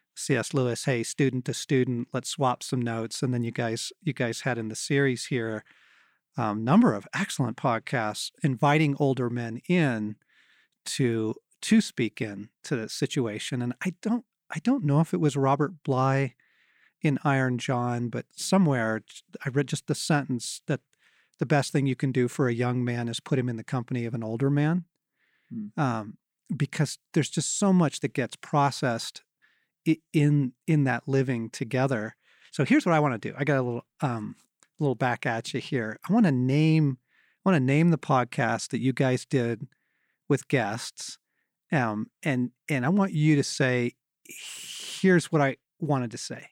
C.S. Lewis, hey, student to student, let's swap some notes. And then you guys, you guys had in the series here a um, number of excellent podcasts inviting older men in to, to speak in to the situation. And I don't, I don't know if it was Robert Bly in Iron John, but somewhere I read just the sentence that the best thing you can do for a young man is put him in the company of an older man. Um, because there's just so much that gets processed, in in, in that living together. So here's what I want to do. I got a little um, a little back at you here. I want to name, want to name the podcast that you guys did with guests, um, and and I want you to say, here's what I wanted to say.